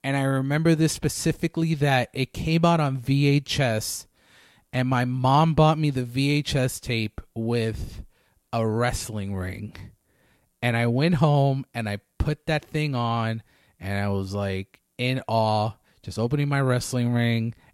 and I remember this specifically that it came out on VHS, and my mom bought me the VHS tape with a wrestling ring, and I went home and I put that thing on and I was like in awe just opening my wrestling ring